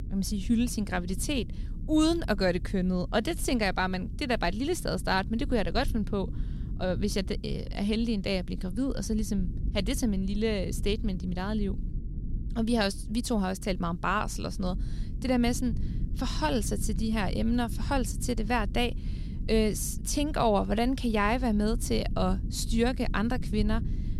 hvordan man siger, hylde sin graviditet, uden at gøre det kønnet. Og det tænker jeg bare, man, det er da bare et lille sted at starte, men det kunne jeg da godt finde på, og hvis jeg øh, er heldig en dag at blive gravid, og så ligesom have det som en lille statement i mit eget liv. Og vi, har også, vi to har også talt meget om barsel og sådan noget. Det der med sådan forholde sig til de her emner, forholde sig til det hver dag tænk over, hvordan kan jeg være med til at styrke andre kvinder?